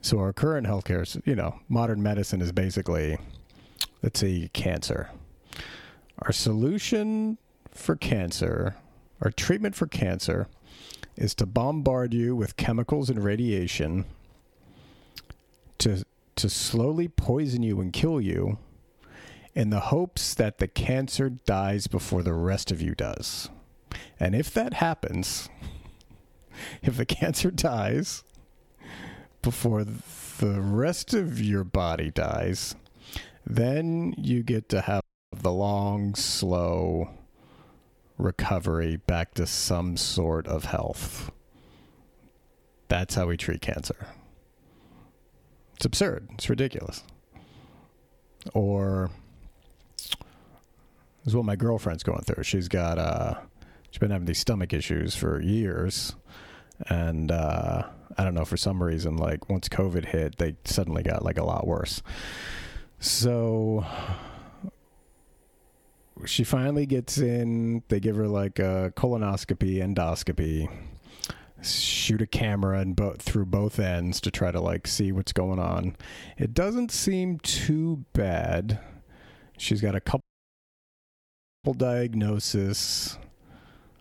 So, our current healthcare, you know, modern medicine is basically, let's say, cancer. Our solution for cancer, our treatment for cancer, is to bombard you with chemicals and radiation to, to slowly poison you and kill you in the hopes that the cancer dies before the rest of you does. And if that happens, if the cancer dies before the rest of your body dies then you get to have the long slow recovery back to some sort of health that's how we treat cancer it's absurd it's ridiculous or this is what my girlfriend's going through she's got uh she's been having these stomach issues for years and uh I don't know, for some reason, like once COVID hit, they suddenly got like a lot worse. So she finally gets in, they give her like a colonoscopy, endoscopy. Shoot a camera and both through both ends to try to like see what's going on. It doesn't seem too bad. She's got a couple diagnosis.